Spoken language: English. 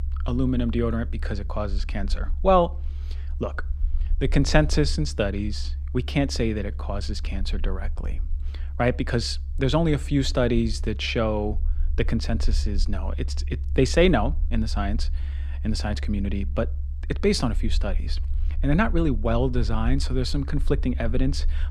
aluminum deodorant because it causes cancer. Well, look, the consensus in studies, we can't say that it causes cancer directly. Right? Because there's only a few studies that show the consensus is no. It's it, they say no in the science, in the science community, but it's based on a few studies and they're not really well designed, so there's some conflicting evidence,